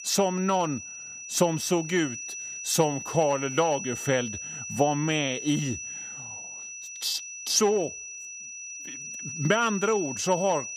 Som någon som såg ut som Karl Lagerfeld var med i. Så med andra ord så har